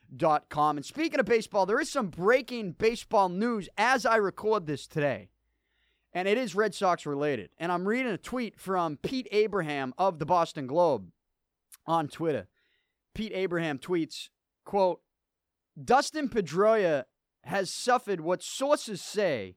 and speaking of baseball there is some breaking baseball news as i record this today and it is red sox related and i'm reading a tweet from pete abraham of the boston globe on twitter pete abraham tweets quote dustin pedroia has suffered what sources say